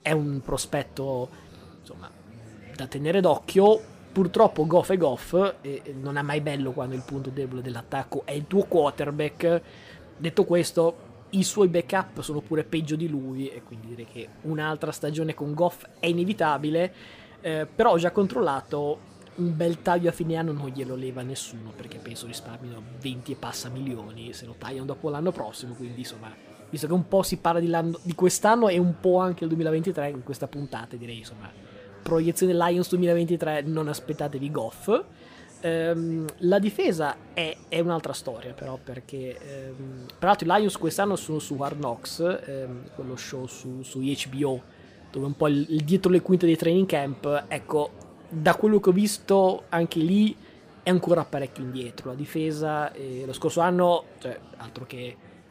è un prospetto. Insomma, da tenere d'occhio. Purtroppo Goff è Goff e eh, non è mai bello quando il punto debole dell'attacco è il tuo quarterback. Detto questo, i suoi backup sono pure peggio di lui. E quindi direi che un'altra stagione con Goff è inevitabile. Eh, però ho già controllato un bel taglio a fine anno, non glielo leva nessuno perché penso risparmino 20 e passa milioni se lo tagliano dopo l'anno prossimo. Quindi, insomma. Visto che un po' si parla di quest'anno e un po' anche il 2023, in questa puntata, direi: Insomma, proiezione Lions 2023: non aspettatevi. Goff. Ehm, la difesa è, è un'altra storia, però, perché ehm, peraltro, i Lions quest'anno sono su Hard Knocks ehm, quello show su, su HBO, dove un po' il, il dietro le quinte dei training camp. Ecco, da quello che ho visto anche lì è ancora parecchio indietro. La difesa eh, lo scorso anno, cioè altro che